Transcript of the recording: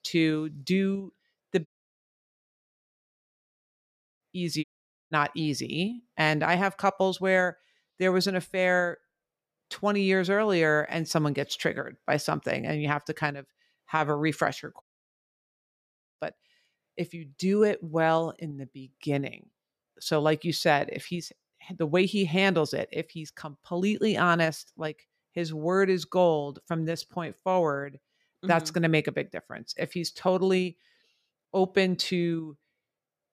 to do the Easier, not easy. And I have couples where there was an affair 20 years earlier and someone gets triggered by something, and you have to kind of have a refresher course But if you do it well in the beginning, so like you said, if he's the way he handles it, if he's completely honest, like his word is gold from this point forward, mm-hmm. that's going to make a big difference. If he's totally open to